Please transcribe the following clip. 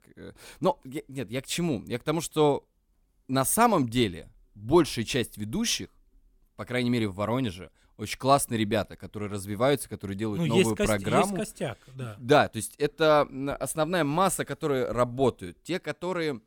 Но, нет, я к чему? Я к тому, что на самом деле большая часть ведущих, по крайней мере в Воронеже, очень классные ребята, которые развиваются, которые делают ну, новую есть программу. Есть костяк, да. Да, то есть это основная масса, которые работают. Те, которые